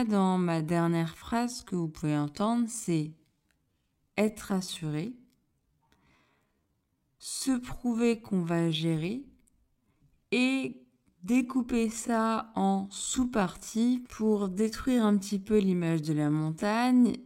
dans ma dernière phrase que vous pouvez entendre, c'est être rassuré, se prouver qu'on va gérer et découper ça en sous-parties pour détruire un petit peu l'image de la montagne